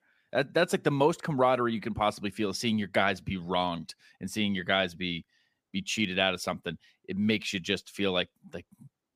that, that's like the most camaraderie you can possibly feel is seeing your guys be wronged and seeing your guys be be cheated out of something it makes you just feel like like